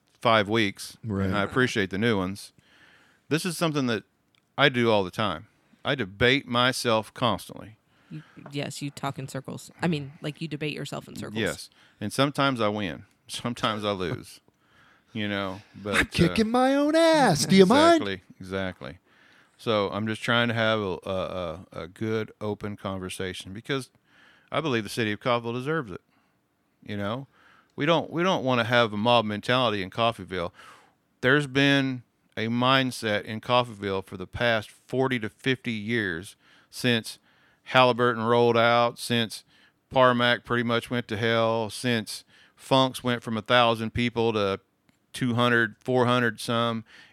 five weeks right. and I appreciate the new ones this is something that I do all the time I debate myself constantly you, yes you talk in circles I mean like you debate yourself in circles yes and sometimes I win sometimes I lose. You know, but, I'm kicking uh, my own ass. Do you exactly, mind? Exactly. Exactly. So I'm just trying to have a, a, a good, open conversation because I believe the city of Coffeeville deserves it. You know, we don't we don't want to have a mob mentality in Coffeeville. There's been a mindset in Coffeeville for the past forty to fifty years since Halliburton rolled out, since Parmac pretty much went to hell, since Funks went from a thousand people to 200 400 some